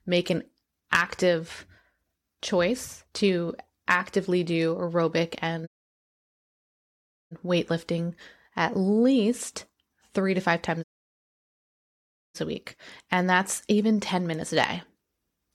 make an active choice to actively do aerobic and weightlifting at least three to five times a week. And that's even 10 minutes a day.